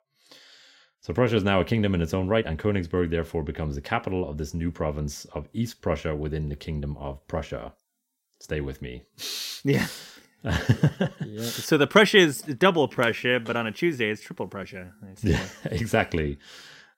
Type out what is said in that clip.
so prussia is now a kingdom in its own right and konigsberg therefore becomes the capital of this new province of east prussia within the kingdom of prussia stay with me yeah so the Prussia is double pressure but on a tuesday it's triple pressure yeah, exactly